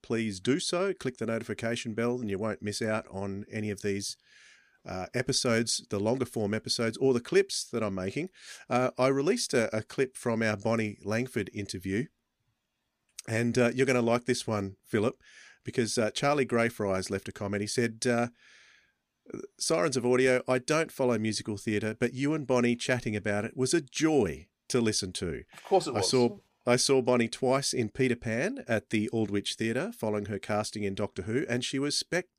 please do so. Click the notification bell, and you won't miss out on any of these uh, episodes, the longer form episodes, or the clips that I'm making. Uh, I released a, a clip from our Bonnie Langford interview, and uh, you're going to like this one, Philip. Because uh, Charlie Greyfriars left a comment. He said, uh, Sirens of Audio, I don't follow musical theatre, but you and Bonnie chatting about it was a joy to listen to. Of course it was. I saw, I saw Bonnie twice in Peter Pan at the Aldwych Theatre following her casting in Doctor Who, and she was